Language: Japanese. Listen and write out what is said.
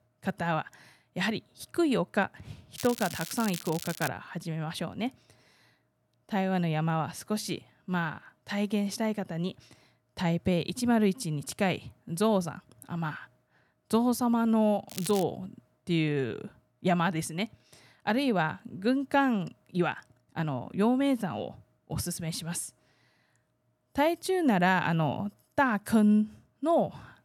方はやはり低い丘人がたくさん行く丘から始めましょうね台湾の山は少し、まあ、体験したい方に台北101に近い象山あ、まあ、象様の象っていう山ですね。あるいは軍艦岩、あの陽明山をおすすめします。台中なら、ダーくんの,の